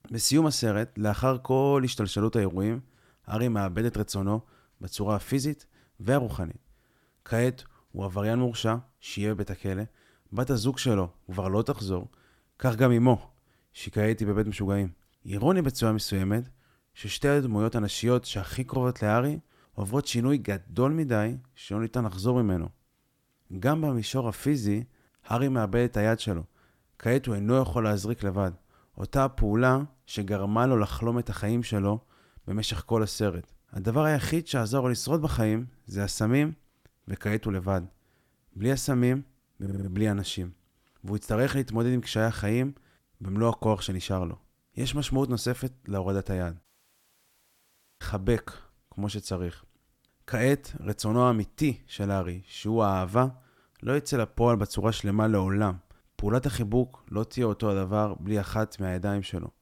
בסיום הסרט, לאחר כל השתלשלות האירועים, הארי מאבד את רצונו בצורה הפיזית והרוחנית. כעת הוא עבריין מורשע שיהיה בבית הכלא, בת הזוג שלו כבר לא תחזור, כך גם אמו, שכעת היא בבית משוגעים. אירוני בצורה מסוימת, ששתי הדמויות הנשיות שהכי קרובות להארי, עוברות שינוי גדול מדי, שלא ניתן לחזור ממנו. גם במישור הפיזי, הארי מאבד את היד שלו. כעת הוא אינו יכול להזריק לבד. אותה הפעולה שגרמה לו לחלום את החיים שלו במשך כל הסרט. הדבר היחיד שעזור לו לשרוד בחיים זה הסמים, וכעת הוא לבד. בלי הסמים ובלי אנשים. והוא יצטרך להתמודד עם קשיי החיים במלוא הכוח שנשאר לו. יש משמעות נוספת להורדת היד. לחבק כמו שצריך. כעת, רצונו האמיתי של הארי, שהוא האהבה, לא יצא לפועל בצורה שלמה לעולם. פעולת החיבוק לא תהיה אותו הדבר בלי אחת מהידיים שלו.